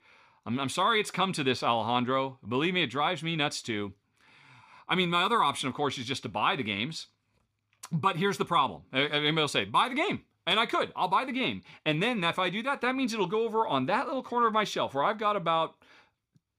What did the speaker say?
I'm sorry it's come to this, Alejandro. Believe me, it drives me nuts too. I mean, my other option, of course, is just to buy the games. But here's the problem. Everybody'll say, buy the game, and I could. I'll buy the game, and then if I do that, that means it'll go over on that little corner of my shelf where I've got about.